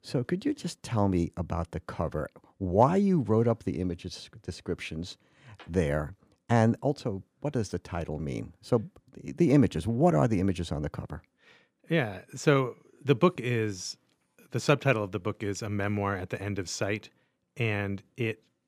So, could you just tell me about the cover, why you wrote up the images, descriptions there, and also what does the title mean? So, the images, what are the images on the cover? Yeah, so the book is. The subtitle of the book is A Memoir at the End of Sight. And it